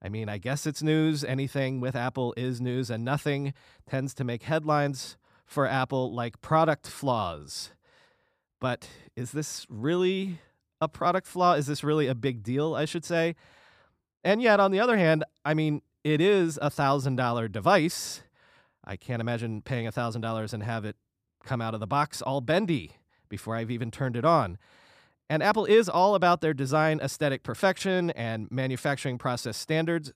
i mean i guess it's news anything with apple is news and nothing it tends to make headlines for apple like product flaws but is this really a product flaw is this really a big deal i should say and yet on the other hand i mean it is a thousand dollar device i can't imagine paying a thousand dollars and have it come out of the box all bendy before i've even turned it on and Apple is all about their design aesthetic perfection and manufacturing process standards.